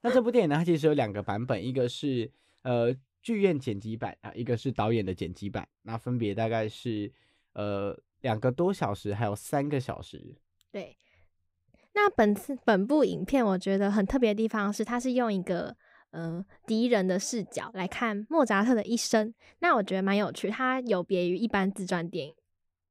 那这部电影呢，它其实有两个版本，一个是呃剧院剪辑版啊，一个是导演的剪辑版，那分别大概是呃两个多小时，还有三个小时。对。那本次本部影片，我觉得很特别的地方是，它是用一个呃敌人的视角来看莫扎特的一生。那我觉得蛮有趣，它有别于一般自传电影。嗯